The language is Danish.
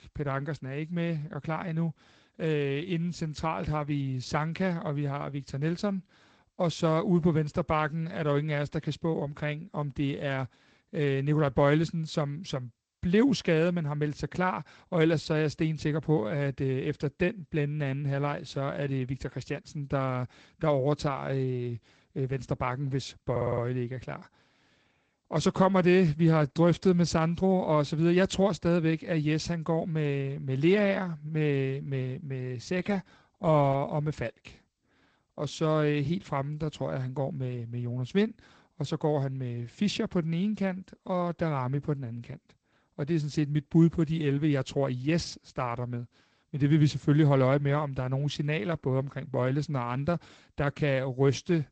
Peter Ankersen er ikke med og klar endnu. nu. inden centralt har vi Sanka, og vi har Victor Nelson. Og så ude på venstre bakken er der jo ingen af os, der kan spå omkring, om det er øh, Nikolaj Bøjlesen, som, som blev skadet, men har meldt sig klar. Og ellers så er jeg sten sikker på, at øh, efter den blændende anden halvleg, så er det Victor Christiansen, der, der overtager øh, venstre bakken, hvis Bøjle ikke er klar. Og så kommer det, vi har drøftet med Sandro og så videre. Jeg tror stadigvæk, at Jes han går med Leaer, med, Lea, med, med seka og, og med Falk. Og så helt fremme, der tror jeg, at han går med, med Jonas Vind, og så går han med Fischer på den ene kant og Darami på den anden kant. Og det er sådan set mit bud på de 11, jeg tror, at yes starter med. Men det vil vi selvfølgelig holde øje med, om der er nogle signaler, både omkring Bøjlesen og andre, der kan ryste